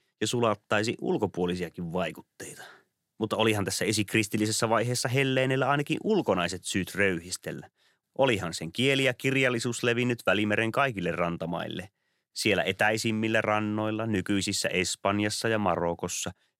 ja sulattaisi ulkopuolisiakin vaikutteita. Mutta olihan tässä esikristillisessä vaiheessa Helleenellä ainakin ulkonaiset syyt röyhistellä. Olihan sen kieli ja kirjallisuus levinnyt välimeren kaikille rantamaille. Siellä etäisimmillä rannoilla, nykyisissä Espanjassa ja Marokossa,